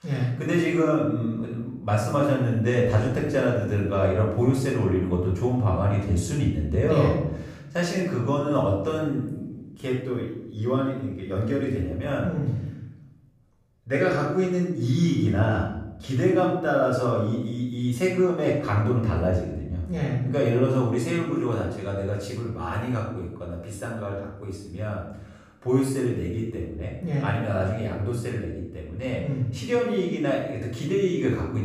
예. 지금 음, 말씀하셨는데 다주택자나 드든가 이런 보유세를 올리는 것도 좋은 방안이 될 수는 있는데요. 예. 사실은 그거는 어떤 게또 이완이 연결이 되냐면 음. 내가 갖고 있는 이익이나 기대감 따라서 이이이 이, 이 세금의 강도는 달라지거든요. 예. 그러니까 예를 들어서 우리 세율 구조가 자체가 내가 집을 많이 갖고 있거나 비싼 걸 갖고 있으면 보유세를 내기 때문에 예. 아니면 나중에 양도세를 내기 때문에 음. 실현 이익이나 기대 이익을 갖고